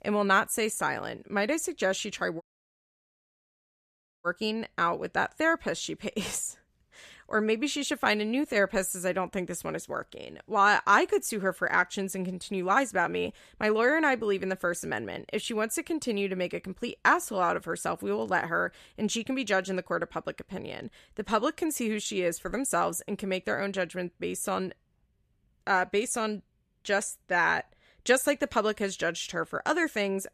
and will not stay silent. Might I suggest she try working out with that therapist she pays, or maybe she should find a new therapist, as I don't think this one is working. While I could sue her for actions and continue lies about me, my lawyer and I believe in the First Amendment. If she wants to continue to make a complete asshole out of herself, we will let her, and she can be judged in the court of public opinion. The public can see who she is for themselves and can make their own judgment based on. Uh, based on just that just like the public has judged her for other things